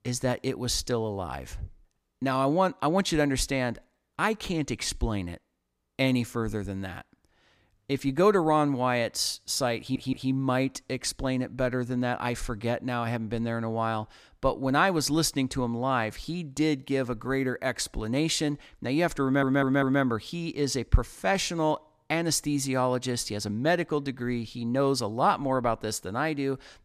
is that it was still alive now i want i want you to understand i can't explain it any further than that if you go to ron wyatt's site he might explain it better than that i forget now i haven't been there in a while but when i was listening to him live he did give a greater explanation now you have to remember he is a professional anesthesiologist. He has a medical degree. He knows a lot more about this than I do.